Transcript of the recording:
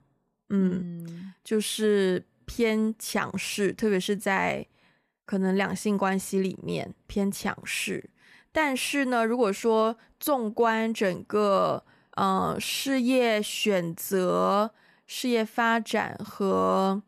嗯，嗯，就是偏强势，特别是在可能两性关系里面偏强势。但是呢，如果说纵观整个，嗯、呃，事业选择、事业发展和